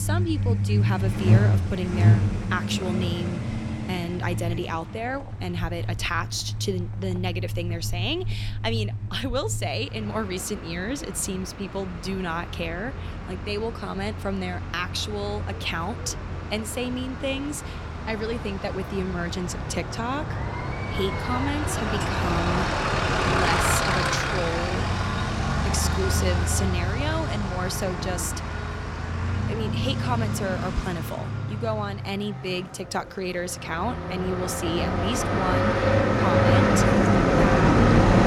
some people do have a fear of putting their actual name. And identity out there and have it attached to the negative thing they're saying. I mean, I will say in more recent years, it seems people do not care. Like they will comment from their actual account and say mean things. I really think that with the emergence of TikTok, hate comments have become less of a troll exclusive scenario and more so just. I mean, hate comments are are plentiful. You go on any big TikTok creators account and you will see at least one comment that